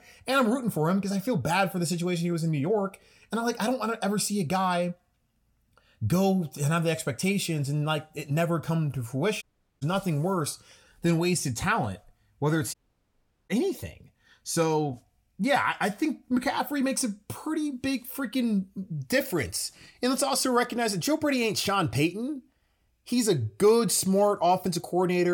And I'm rooting for him because I feel bad for the situation he was in New York. And I'm like, I don't want to ever see a guy go and have the expectations and like it never come to fruition there's nothing worse than wasted talent whether it's the anything so yeah I, I think mccaffrey makes a pretty big freaking difference and let's also recognize that joe brady ain't sean payton he's a good smart offensive